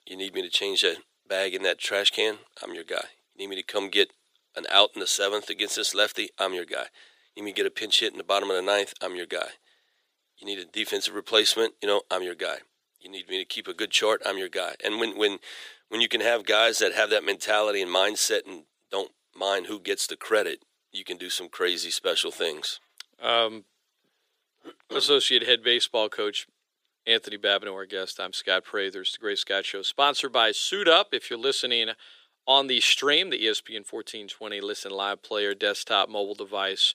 you need me to change that Bag in that trash can. I'm your guy. you Need me to come get an out in the seventh against this lefty? I'm your guy. You need me to get a pinch hit in the bottom of the ninth? I'm your guy. You need a defensive replacement? You know I'm your guy. You need me to keep a good chart? I'm your guy. And when when when you can have guys that have that mentality and mindset and don't mind who gets the credit, you can do some crazy special things. um Associate head baseball coach. Anthony Babineau, our guest. I'm Scott Prather. there's the Great Scott Show. Sponsored by Suit Up. If you're listening on the stream, the ESPN 1420 Listen Live Player, desktop, mobile device,